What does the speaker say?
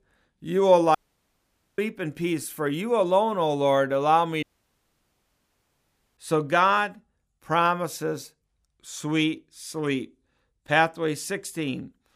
"You will lie sleep in peace, for you alone, O Lord, allow me So God. Promises sweet sleep. Pathway 16.